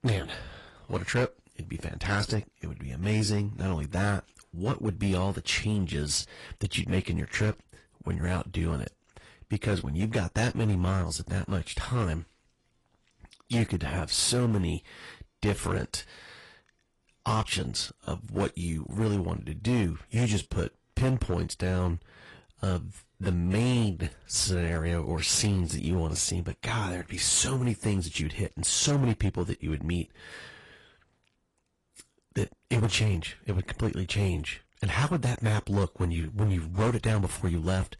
Man, what a trip. It'd be fantastic. It would be amazing. Not only that, what would be all the changes that you'd make in your trip when you're out doing it? Because when you've got that many miles at that much time, you could have so many different options of what you really wanted to do. You just put pinpoints down of the main scenario or scenes that you want to see but god there would be so many things that you'd hit and so many people that you would meet that it would change it would completely change and how would that map look when you when you wrote it down before you left